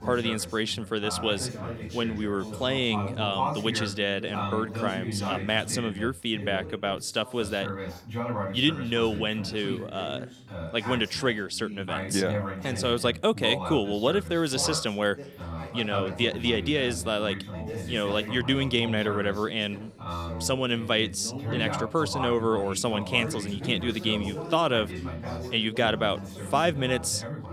part of the inspiration for this was when we were playing um, the Witch is Dead and bird crimes uh, Matt some of your feedback about stuff was that you didn't know when to uh, like when to trigger certain events yeah and so I was like okay cool well what if there was a system where you know the the idea is that like you know like you're doing game night or whatever and someone invites an extra person over or someone cancels and you can't do the game you thought of and you've got about five minutes